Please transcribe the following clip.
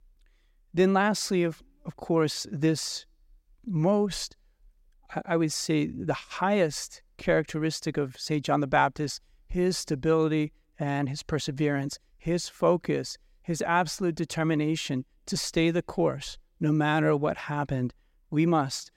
lastly of of course this most i would say the highest characteristic of St John the Baptist his stability and his perseverance his focus his absolute determination to stay the course no matter what happened we must